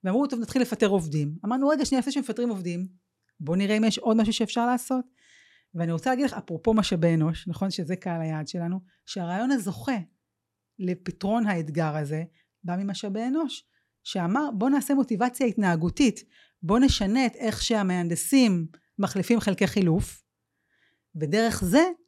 ואמרו טוב נתחיל לפטר עובדים, אמרנו רגע שנייה עכשיו שמפטרים עובדים בוא נראה אם יש עוד משהו שאפשר לעשות ואני רוצה להגיד לך אפרופו משאבי אנוש, נכון שזה קהל היעד שלנו, שהרעיון הזוכה לפתרון האתגר הזה, בא ממשאבי אנוש, שאמר בוא נעשה מוטיבציה התנהגותית בוא נשנה את איך שהמהנדסים מחליפים חלקי חילוף, ודרך זה